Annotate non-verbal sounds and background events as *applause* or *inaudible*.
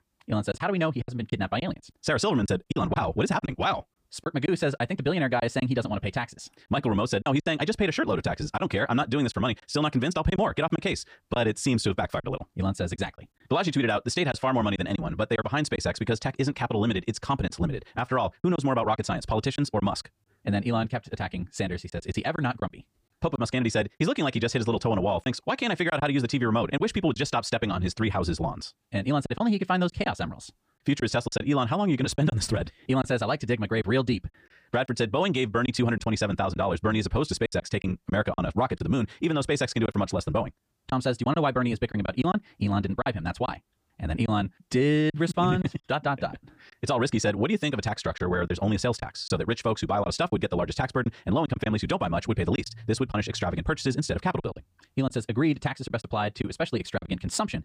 Elon says, how do we know he hasn't been kidnapped by aliens? Sarah Silverman said, Elon, wow, what is happening? Wow. Spurt Magoo says, I think the billionaire guy is saying he doesn't want to pay taxes. Michael Rameau said, No, he's saying, I just paid a shirtload of taxes. I don't care. I'm not doing this for money. Still not convinced. I'll pay more. Get off my case. But it seems to have backfired a little. Elon says, Exactly. Bellagi tweeted out, The state has far more money than anyone, but they are behind SpaceX because tech isn't capital limited. It's competence limited. After all, who knows more about rocket science, politicians or Musk? And then Elon kept attacking Sanders. He says, Is he ever not grumpy? Pope of Muscanity said, he's looking like he just hit his little toe on a wall, thinks, why can't I figure out how to use the TV remote? And wish people would just stop stepping on his three houses lawns. And Elon said, if only he could find those chaos emeralds. Futurist Tesla said, Elon, how long are you gonna spend on this thread? Elon says, I like to dig my grave real deep bradford said boeing gave bernie $227000 bernie is opposed to spacex taking america on a rocket to the moon even though spacex can do it for much less than boeing tom says do you want to know why bernie is bickering about elon elon didn't bribe him that's why and then elon did respond *laughs* dot dot dot it's all risky, said. What do you think of a tax structure where there's only a sales tax, so that rich folks who buy a lot of stuff would get the largest tax burden, and low income families who don't buy much would pay the least? This would punish extravagant purchases instead of capital building. Elon says, agreed, taxes are best applied to especially extravagant consumption,